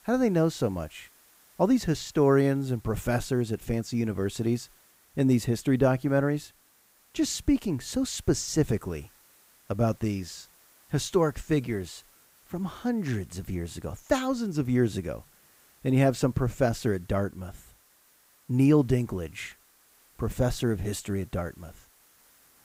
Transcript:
How do they know so much? All these historians and professors at fancy universities in these history documentaries just speaking so specifically about these historic figures from hundreds of years ago, thousands of years ago. And you have some professor at Dartmouth, Neil Dinklage. Professor of History at Dartmouth.